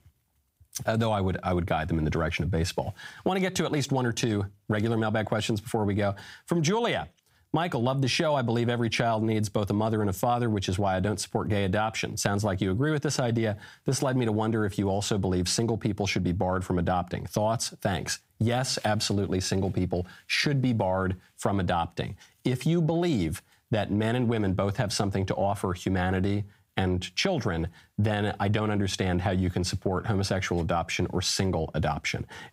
uh, though I would, I would guide them in the direction of baseball want to get to at least one or two regular mailbag questions before we go from julia Michael loved the show I believe every child needs both a mother and a father which is why I don't support gay adoption sounds like you agree with this idea this led me to wonder if you also believe single people should be barred from adopting thoughts thanks yes absolutely single people should be barred from adopting if you believe that men and women both have something to offer humanity And children, then I don't understand how you can support homosexual adoption or single adoption.